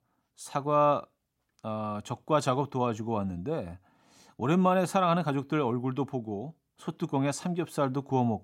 사과... 어, 적과 작업 도와주고 왔는데 오랜만에 사랑하는 가족들 얼굴도 보고 소뚜껑에 삼겹살도 구워